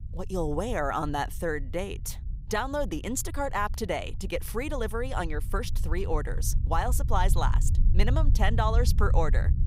what you'll wear on that third date. Download the Instacart app today to get free delivery on your first three orders while supplies last. Minimum $10 per order.